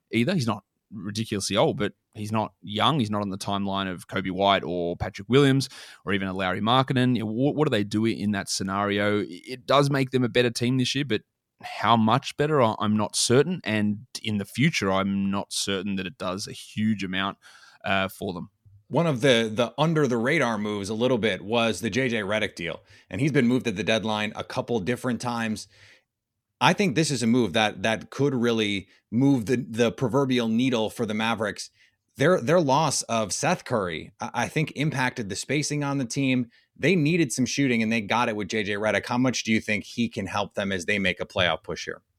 either. He's not ridiculously old, but he's not young. He's not on the timeline of Kobe White or Patrick Williams or even a Larry Markkinen. What do they do in that scenario? It does make them a better team this year, but how much better? I'm not certain. And in the future, I'm not certain that it does a huge amount uh, for them. One of the the under the radar moves a little bit was the JJ Redick deal, and he's been moved at the deadline a couple different times. I think this is a move that that could really move the, the proverbial needle for the Mavericks. Their their loss of Seth Curry, I, I think, impacted the spacing on the team. They needed some shooting, and they got it with JJ Redick. How much do you think he can help them as they make a playoff push here?